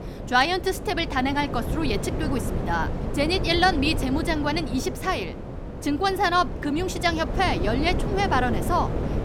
자이언트 스텝을 단행할 것으로 예측되고 있습니다. 제닛 옐런 미 재무장관은 24일 증권산업금융시장협회 연례총회 발언에서